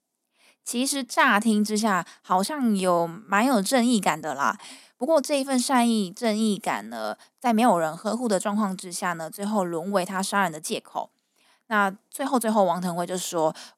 其实乍听之下，好像有蛮有正义感的啦。不过这一份善意、正义感呢，在没有人呵护的状况之下呢，最后沦为他杀人的借口。那最后，最后，王腾辉就说